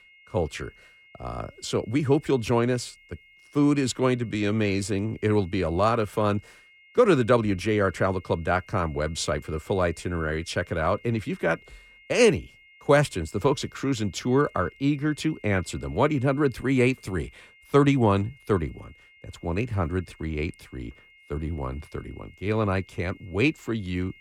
culture. Uh, so, we hope you'll join us. The food is going to be amazing. It will be a lot of fun. Go to the wjrtravelclub.com website for the full itinerary. Check it out. And if you've got any questions, the folks at Cruise and Tour are eager to answer them. 1 800 383 3131. That's 1 800 383 3131. Gail and I can't wait for you